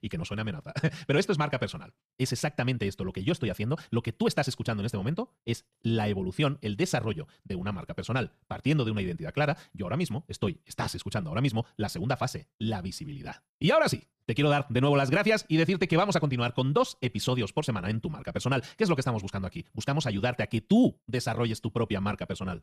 y que no suene amenaza. pero esto es marca personal. Es exactamente esto lo que yo estoy haciendo, lo que tú estás escuchando en este momento es la evolución, el desarrollo de una marca personal, partiendo de una identidad clara. Yo ahora mismo estoy, estás escuchando ahora mismo la segunda fase, la visibilidad. Y ahora sí, te quiero dar de nuevo las gracias y decirte que vamos a continuar con dos episodios por semana en tu marca personal. ¿Qué es lo que estamos buscando aquí? Buscamos ayudarte a que tú desarrolles tu propia marca personal.